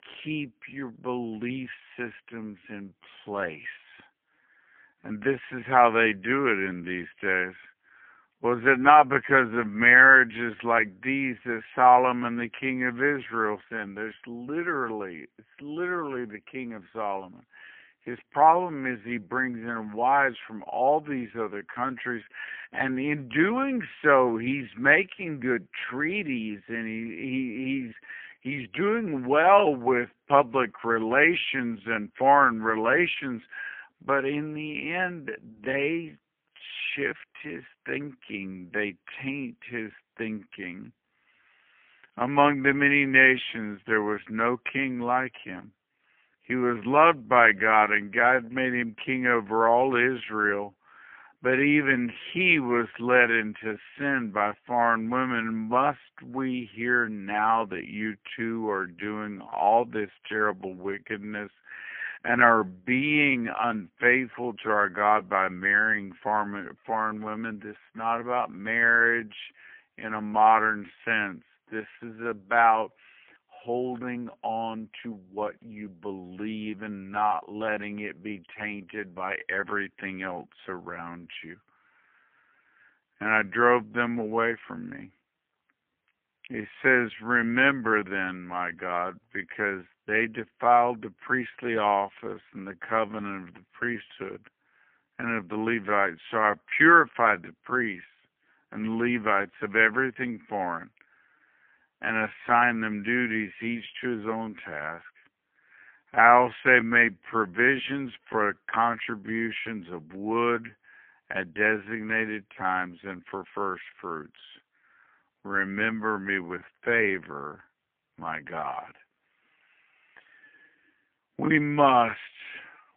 keep your belief systems in place and this is how they do it in these days was it not because of marriages like these that Solomon the King of Israel sinned? there's literally it's literally the King of Solomon. His problem is he brings in wives from all these other countries, and in doing so he's making good treaties and he, he he's, he's doing well with public relations and foreign relations, but in the end, they shift his thinking, they taint his thinking among the many nations. There was no king like him. he was loved by God, and God made him king over all Israel. But even he was led into sin by foreign women. Must we hear now that you too are doing all this terrible wickedness and are being unfaithful to our God by marrying foreign women? This is not about marriage in a modern sense. This is about holding on to what you believe and not letting it be tainted by everything else around you. And I drove them away from me. It says, Remember then, my God, because they defiled the priestly office and the covenant of the priesthood and of the Levites. So I purified the priests. And Levites of everything foreign and assign them duties each to his own task. I also made provisions for contributions of wood at designated times and for first fruits. Remember me with favor, my God. We must